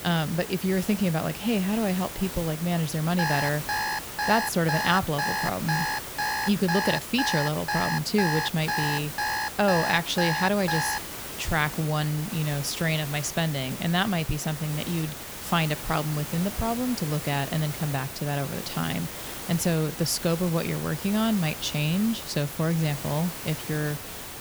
um, but if you're thinking about like hey how do i help people like manage their money better that's sort of an app level problem you could look at a feature level problem too which might be oh actually how do i just track one, you know, strain of my spending and that might be something that you'd find a problem within the problem to look at and then come back to that over the time. And so the scope of what you're working on might change. So for example, if you're